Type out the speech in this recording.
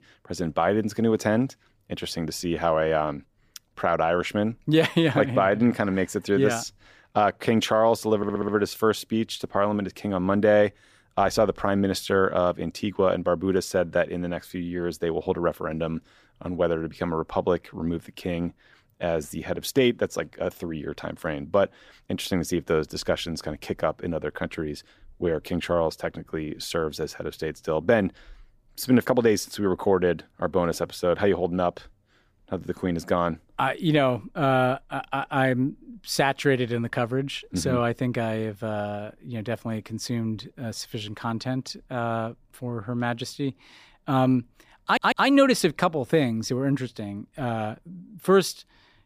President Biden is going to attend. Interesting to see how a um, proud Irishman yeah, yeah, like I mean, Biden kind of makes it through yeah. this. Uh, king Charles delivered his first speech to Parliament as king on Monday. Uh, I saw the prime minister of Antigua and Barbuda said that in the next few years they will hold a referendum on whether to become a republic, remove the king. As the head of state, that's like a three-year time frame. But interesting to see if those discussions kind of kick up in other countries where King Charles technically serves as head of state still. Ben, it's been a couple of days since we recorded our bonus episode. How are you holding up now that the Queen is gone? I, you know, uh, I, I'm saturated in the coverage, mm-hmm. so I think I have uh, you know definitely consumed uh, sufficient content uh, for Her Majesty. Um, I noticed a couple things that were interesting. Uh, first